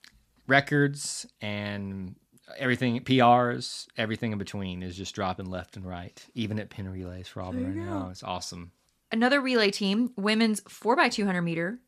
Records and everything prs everything in between is just dropping left and right even at pin relays for right know. now it's awesome another relay team women's 4 by 200 meter